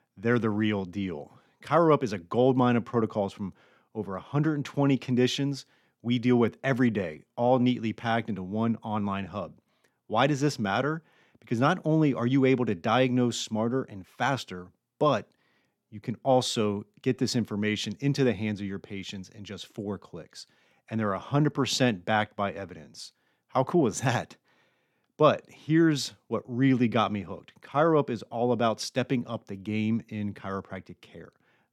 they're the real deal. ChiroUp is a gold mine of protocols from over 120 conditions we deal with every day, all neatly packed into one online hub. Why does this matter? Because not only are you able to diagnose smarter and faster, but you can also get this information into the hands of your patients in just four clicks. And they're 100% backed by evidence. How cool is that? But here's what really got me hooked Chiro Up is all about stepping up the game in chiropractic care.